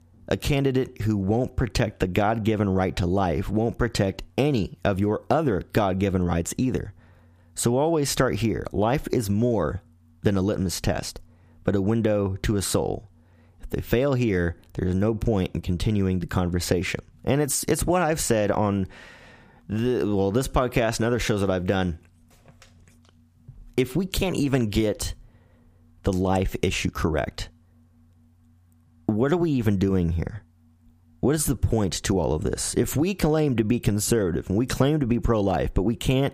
a candidate who won't protect the god-given right to life won't protect any of your other god-given rights either so always start here life is more than a litmus test but a window to a soul if they fail here there is no point in continuing the conversation and it's, it's what i've said on the well this podcast and other shows that i've done if we can't even get the life issue correct what are we even doing here? What is the point to all of this? If we claim to be conservative and we claim to be pro-life, but we